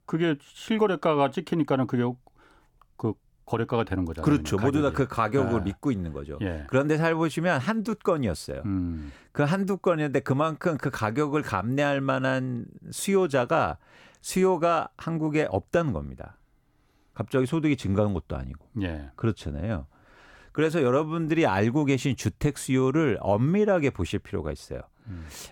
그게, 그게 실거래가가 찍히니까는 그게 그 거래가가 되는 거잖아요 그렇죠 모두 다그 가격을 예. 믿고 있는 거죠 예. 그런데 살 보시면 한두 건이었어요 음. 그 한두 건이었는데 그만큼 그 가격을 감내할 만한 수요자가 수요가 한국에 없다는 겁니다 갑자기 소득이 증가한 것도 아니고 예. 그렇잖아요 그래서 여러분들이 알고 계신 주택 수요를 엄밀하게 보실 필요가 있어요.